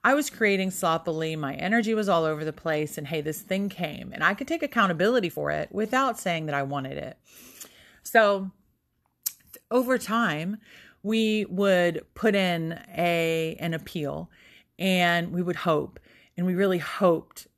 i was creating sloppily my energy was all over the place and hey this thing came and i could take accountability for it without saying that i wanted it so over time we would put in a an appeal and we would hope and we really hoped